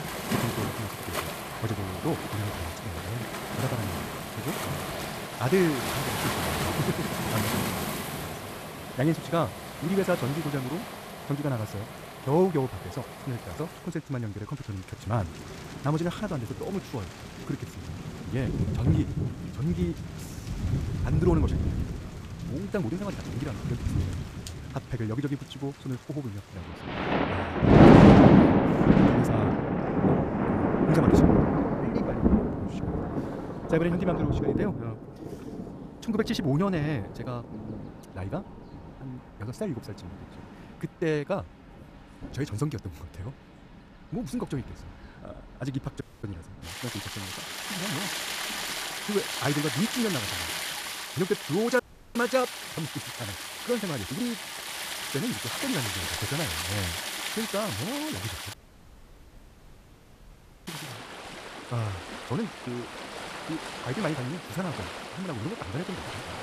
대청소 하면서 듣고 있어요. 거제도도 오늘은 바람이 차네요. 예, 바닷바람일 되죠. 음. 아들 한분 키우시는 모양이에요. 남자 둘. 예, 알겠습니다. 양인숙 씨가 우리 회사 전기 고장으로 전기가 나갔어요. 겨우 겨우 밖에서 선을 따서 콘센트만 연결해 컴퓨터는 켰지만 나머지는 하나도 안 돼서 너무 추워요. 그렇겠습니다. 이게 전기 전기, 안 들어오는 것일 뿐인데, 야, 몽땅 모든 생활이 다 전기랑 연결되어 있으니까요. 핫팩을 여기저기 붙이고, 손을 호호불며이하고 있어요. 아, 양해숙 씨, 의 전기회사, 아, 그, 공사 맡으시는 분들, 이제, 빨리빨리, 예, 복구해 주시기 바랍니다. 자, 이번엔 현디맘대로 시간인데요. 어, 1975년에 제가, 음, 나이가, 어, 한 6살, 7살쯤 됐죠. 그때가 저의 전성기였던 것 같아요. 뭐, 무슨 걱정이 있겠어요. 아, 아직 입학 전이라서, 예, 네, 초등학교 입학 전이라서 아주 그냥 뭐, 그리고 아이들과 눈 뜨면 나가서 놀고, 저녁 때 들어오자마자, 밥 먹고 그냥 자는 그런 생활이었죠. 우리 때는 그 학원이라는 게 없었잖아요. 예. 그러니까 뭐, 여기저기, 여기저기 뭐. 아, 저는 그, 그, 아이들 많이 다니는 주산학원, 한문학원, 이런 것도 안 다녔던 것 같아요. 예.